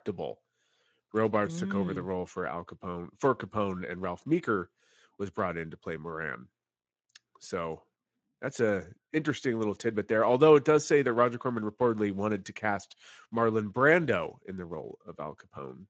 Robarts mm. took over the role for Al Capone, for Capone, and Ralph Meeker was brought in to play Moran. So that's a interesting little tidbit there. Although it does say that Roger Corman reportedly wanted to cast Marlon Brando in the role of Al Capone.